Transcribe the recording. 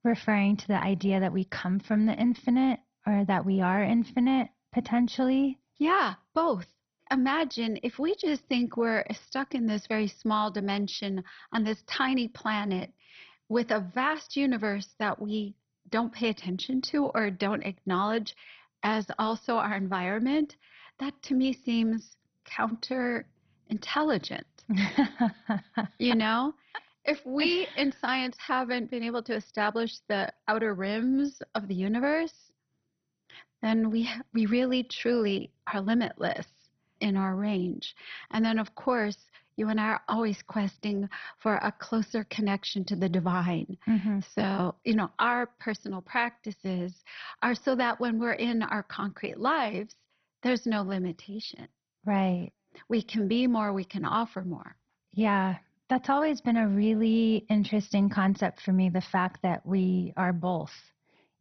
referring to the idea that we come from the infinite? Or that we are infinite potentially yeah both imagine if we just think we're stuck in this very small dimension on this tiny planet with a vast universe that we don't pay attention to or don't acknowledge as also our environment that to me seems counter intelligent you know if we in science haven't been able to establish the outer rims of the universe then we, we really truly are limitless in our range. And then, of course, you and I are always questing for a closer connection to the divine. Mm-hmm. So, you know, our personal practices are so that when we're in our concrete lives, there's no limitation. Right. We can be more, we can offer more. Yeah. That's always been a really interesting concept for me the fact that we are both